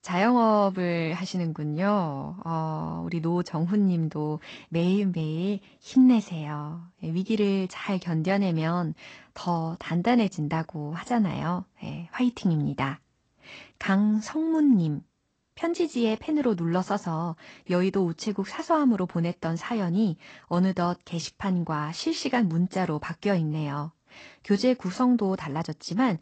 자영업을 하시는군요. 어 우리 노정훈님도 매일 매일 힘내세요. 예, 위기를 잘 견뎌내면 더 단단해진다고 하잖아요. 예 화이팅입니다. 강성문님. 편지지에 펜으로 눌러 써서 여의도 우체국 사서함으로 보냈던 사연이 어느덧 게시판과 실시간 문자로 바뀌어 있네요. 교재 구성도 달라졌지만